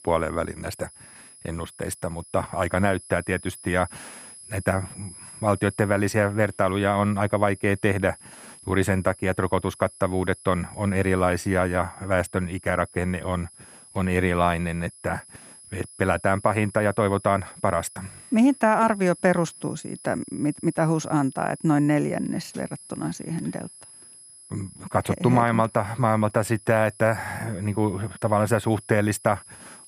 puoleen välin näistä ennusteista. Mutta aika näyttää tietysti ja Näitä valtioiden välisiä vertailuja on aika vaikea tehdä juuri sen takia, että rokotuskattavuudet on, on erilaisia ja väestön ikärakenne on, on erilainen, että me pelätään pahinta ja toivotaan parasta. Mihin tämä arvio perustuu siitä, mitä HUS antaa, että noin neljännes verrattuna siihen delta? Katsottu maailmalta, maailmalta sitä, että niin tavallaan suhteellista